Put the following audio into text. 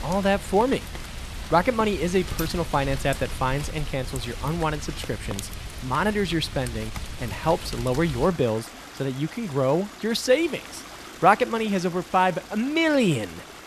all that for me. Rocket Money is a personal finance app that finds and cancels your unwanted subscriptions, monitors your spending, and helps lower your bills so that you can grow your savings. Rocket Money has over 5 million